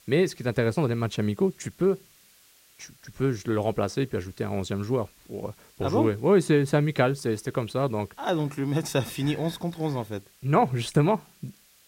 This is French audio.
Mais ce qui est intéressant dans les matchs amicaux, tu peux tu, tu peux le remplacer et puis ajouter un 11e joueur pour, pour ah jouer. Bon oui, c'est, c'est amical, c'est, c'était comme ça donc. Ah, donc le match ça a fini 11 contre 11 en fait. Non, justement.